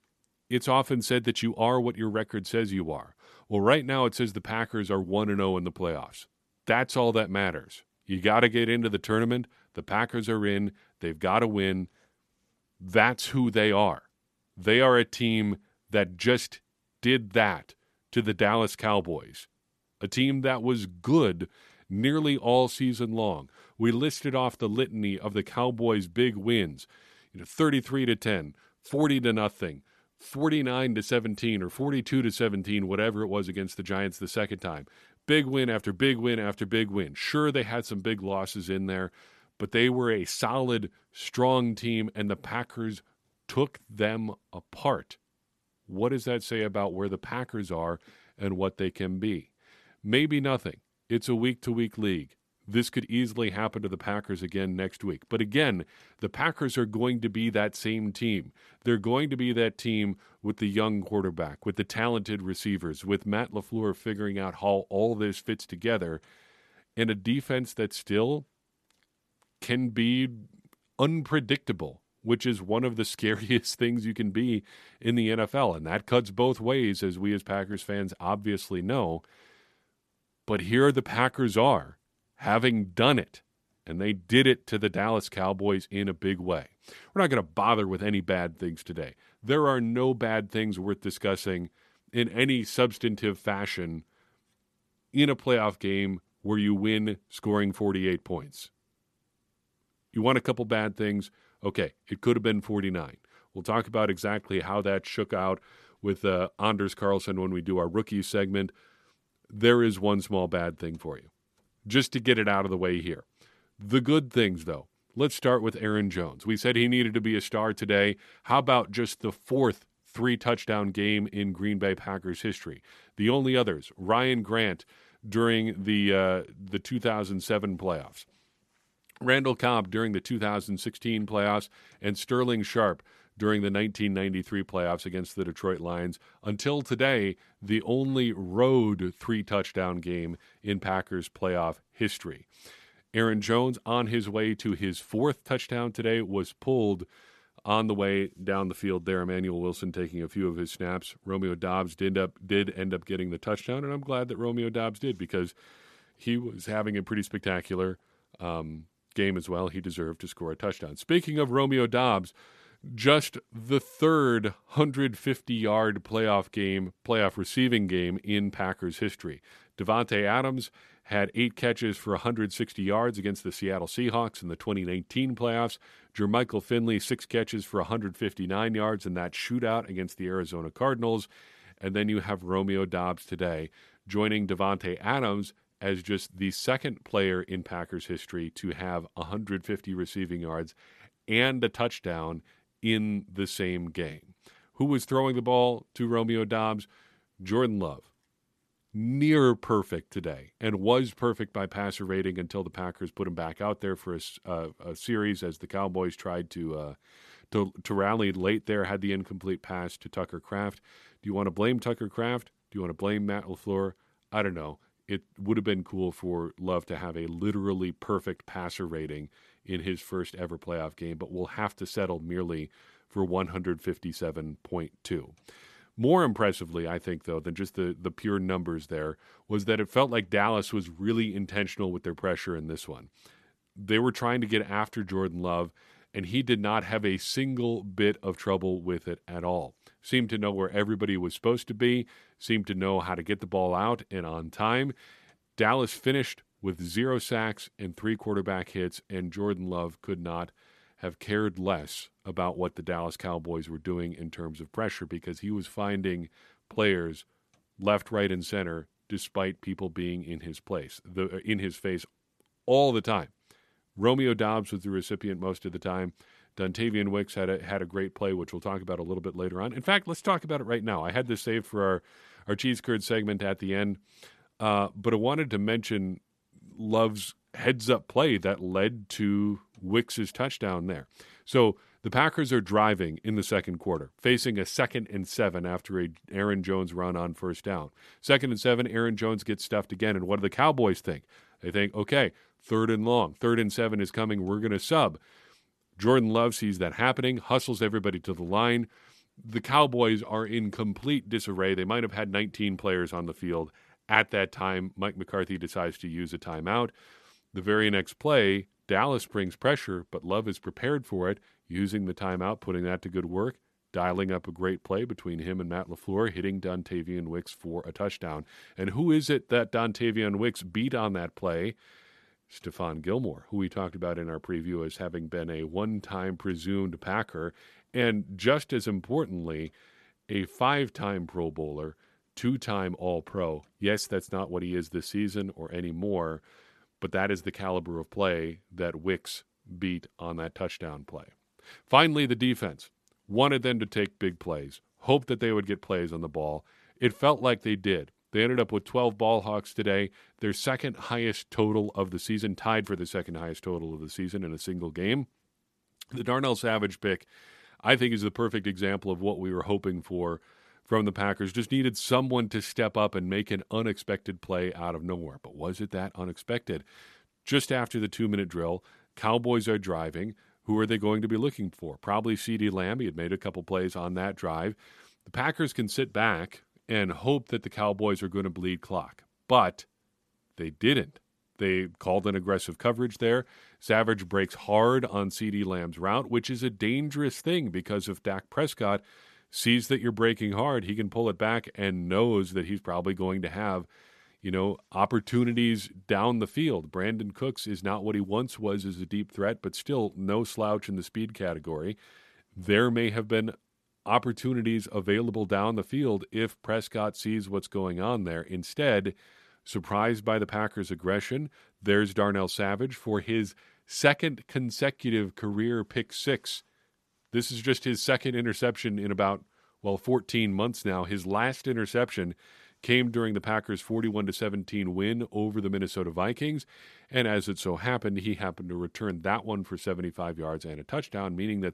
it's often said that you are what your record says you are well right now it says the packers are 1 and 0 in the playoffs that's all that matters you got to get into the tournament the packers are in they've got to win that's who they are they are a team that just did that to the dallas cowboys a team that was good nearly all season long we listed off the litany of the cowboys big wins you know 33 to 10 40 to nothing 49 to 17 or 42 to 17 whatever it was against the giants the second time big win after big win after big win sure they had some big losses in there but they were a solid, strong team, and the Packers took them apart. What does that say about where the Packers are and what they can be? Maybe nothing. It's a week-to-week league. This could easily happen to the Packers again next week. But again, the Packers are going to be that same team. They're going to be that team with the young quarterback, with the talented receivers, with Matt Lafleur figuring out how all this fits together, and a defense that still. Can be unpredictable, which is one of the scariest things you can be in the NFL. And that cuts both ways, as we as Packers fans obviously know. But here the Packers are having done it, and they did it to the Dallas Cowboys in a big way. We're not going to bother with any bad things today. There are no bad things worth discussing in any substantive fashion in a playoff game where you win scoring 48 points you want a couple bad things okay it could have been 49 we'll talk about exactly how that shook out with uh, anders carlson when we do our rookie segment there is one small bad thing for you just to get it out of the way here the good things though let's start with aaron jones we said he needed to be a star today how about just the fourth three touchdown game in green bay packers history the only others ryan grant during the, uh, the 2007 playoffs Randall Cobb during the 2016 playoffs and Sterling Sharp during the 1993 playoffs against the Detroit Lions. Until today, the only road three touchdown game in Packers playoff history. Aaron Jones, on his way to his fourth touchdown today, was pulled on the way down the field there. Emmanuel Wilson taking a few of his snaps. Romeo Dobbs did end up, did end up getting the touchdown, and I'm glad that Romeo Dobbs did because he was having a pretty spectacular. Um, Game as well, he deserved to score a touchdown. Speaking of Romeo Dobbs, just the third 150-yard playoff game, playoff receiving game in Packers history. Devontae Adams had eight catches for 160 yards against the Seattle Seahawks in the 2019 playoffs. Jermichael Finley, six catches for 159 yards in that shootout against the Arizona Cardinals. And then you have Romeo Dobbs today joining Devontae Adams as just the second player in Packers history to have 150 receiving yards and a touchdown in the same game. Who was throwing the ball to Romeo Dobbs, Jordan Love. Near perfect today and was perfect by passer rating until the Packers put him back out there for a, uh, a series as the Cowboys tried to, uh, to to rally late there had the incomplete pass to Tucker Kraft. Do you want to blame Tucker Kraft? Do you want to blame Matt LaFleur? I don't know it would have been cool for love to have a literally perfect passer rating in his first ever playoff game but we'll have to settle merely for 157.2 more impressively i think though than just the the pure numbers there was that it felt like dallas was really intentional with their pressure in this one they were trying to get after jordan love and he did not have a single bit of trouble with it at all seemed to know where everybody was supposed to be seemed to know how to get the ball out and on time dallas finished with zero sacks and three quarterback hits and jordan love could not have cared less about what the dallas cowboys were doing in terms of pressure because he was finding players left right and center despite people being in his place in his face all the time Romeo Dobbs was the recipient most of the time. Dontavian Wicks had a, had a great play, which we'll talk about a little bit later on. In fact, let's talk about it right now. I had this saved for our, our cheese curd segment at the end, uh, but I wanted to mention Love's heads up play that led to Wicks' touchdown there. So the Packers are driving in the second quarter, facing a second and seven after a Aaron Jones run on first down. Second and seven, Aaron Jones gets stuffed again, and what do the Cowboys think? They think okay. Third and long. Third and seven is coming. We're going to sub. Jordan Love sees that happening, hustles everybody to the line. The Cowboys are in complete disarray. They might have had 19 players on the field at that time. Mike McCarthy decides to use a timeout. The very next play, Dallas brings pressure, but Love is prepared for it, using the timeout, putting that to good work, dialing up a great play between him and Matt LaFleur, hitting Dontavian Wicks for a touchdown. And who is it that Dontavian Wicks beat on that play? Stefan Gilmore, who we talked about in our preview as having been a one-time presumed Packer, and just as importantly, a five-time Pro Bowler, two-time all-pro. Yes, that's not what he is this season or anymore, but that is the caliber of play that Wicks beat on that touchdown play. Finally, the defense. Wanted them to take big plays, hoped that they would get plays on the ball. It felt like they did. They ended up with 12 Ballhawks today, their second highest total of the season, tied for the second highest total of the season in a single game. The Darnell Savage pick, I think, is the perfect example of what we were hoping for from the Packers. Just needed someone to step up and make an unexpected play out of nowhere. But was it that unexpected? Just after the two-minute drill, Cowboys are driving. Who are they going to be looking for? Probably CeeDee Lamb. He had made a couple plays on that drive. The Packers can sit back and hope that the Cowboys are going to bleed clock. But they didn't. They called an aggressive coverage there. Savage breaks hard on CD Lamb's route, which is a dangerous thing because if Dak Prescott sees that you're breaking hard, he can pull it back and knows that he's probably going to have, you know, opportunities down the field. Brandon Cooks is not what he once was as a deep threat, but still no slouch in the speed category. There may have been opportunities available down the field if Prescott sees what's going on there instead surprised by the Packers aggression there's Darnell Savage for his second consecutive career pick 6 this is just his second interception in about well 14 months now his last interception came during the Packers 41 to 17 win over the Minnesota Vikings and as it so happened he happened to return that one for 75 yards and a touchdown meaning